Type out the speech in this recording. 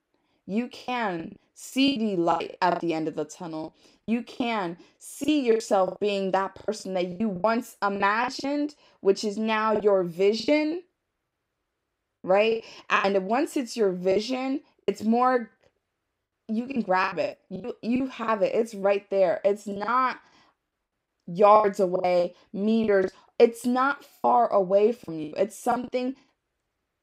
You can see the light at the end of the tunnel. You can see yourself being that person that you once imagined, which is now your vision, right? And once it's your vision, it's more. You can grab it. You, you have it. It's right there. It's not. Yards away, meters. It's not far away from you. It's something